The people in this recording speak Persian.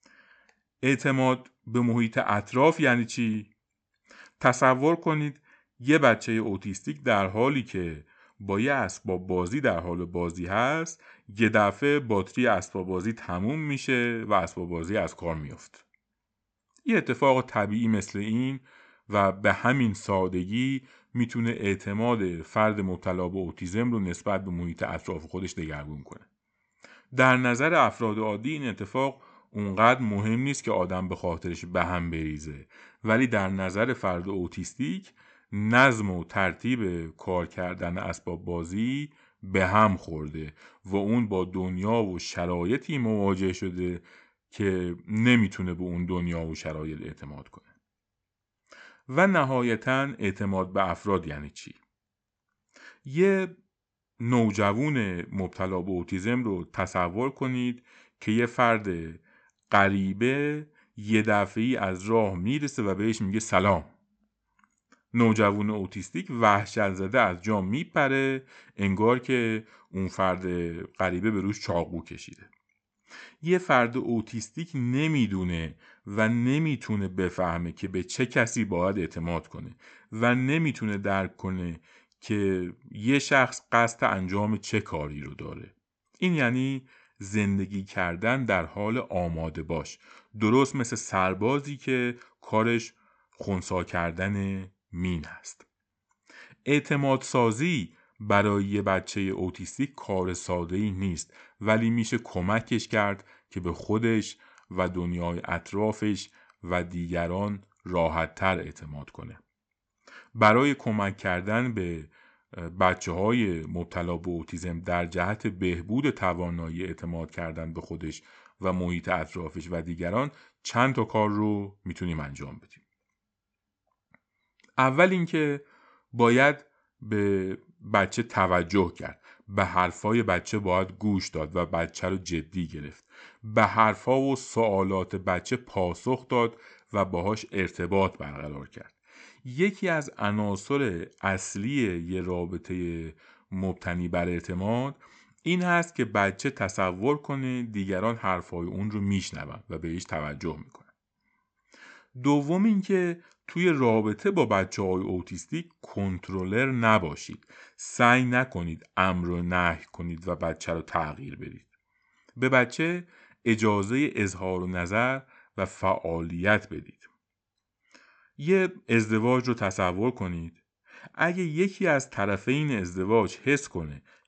اعتماد به محیط اطراف یعنی چی؟ تصور کنید یه بچه اوتیستیک در حالی که با یه اسباب بازی در حال بازی هست یه دفعه باتری اسباب بازی تموم میشه و اسباب بازی از کار میفت یه اتفاق طبیعی مثل این و به همین سادگی میتونه اعتماد فرد مبتلا به اوتیزم رو نسبت به محیط اطراف خودش دگرگون کنه در نظر افراد عادی این اتفاق اونقدر مهم نیست که آدم به خاطرش به هم بریزه ولی در نظر فرد اوتیستیک نظم و ترتیب کار کردن اسباب بازی به هم خورده و اون با دنیا و شرایطی مواجه شده که نمیتونه به اون دنیا و شرایط اعتماد کنه و نهایتا اعتماد به افراد یعنی چی؟ یه نوجوون مبتلا به اوتیزم رو تصور کنید که یه فرد قریبه یه دفعه از راه میرسه و بهش میگه سلام نوجوان اوتیستیک وحشت زده از جا میپره انگار که اون فرد غریبه به روش چاقو کشیده یه فرد اوتیستیک نمیدونه و نمیتونه بفهمه که به چه کسی باید اعتماد کنه و نمیتونه درک کنه که یه شخص قصد انجام چه کاری رو داره این یعنی زندگی کردن در حال آماده باش درست مثل سربازی که کارش خونسا کردن مین است. اعتماد سازی برای یه بچه اوتیستیک کار ساده ای نیست ولی میشه کمکش کرد که به خودش و دنیای اطرافش و دیگران راحت تر اعتماد کنه برای کمک کردن به بچه های مبتلا به اوتیزم در جهت بهبود توانایی اعتماد کردن به خودش و محیط اطرافش و دیگران چند تا کار رو میتونیم انجام بدیم اول اینکه باید به بچه توجه کرد به حرفای بچه باید گوش داد و بچه رو جدی گرفت به حرفا و سوالات بچه پاسخ داد و باهاش ارتباط برقرار کرد یکی از عناصر اصلی یه رابطه مبتنی بر اعتماد این هست که بچه تصور کنه دیگران حرفای اون رو میشنون و بهش توجه میکنن دوم اینکه که توی رابطه با بچه های اوتیستیک کنترلر نباشید سعی نکنید امر رو نه کنید و بچه رو تغییر بدید به بچه اجازه اظهار و نظر و فعالیت بدید یه ازدواج رو تصور کنید اگه یکی از طرفین ازدواج حس کنه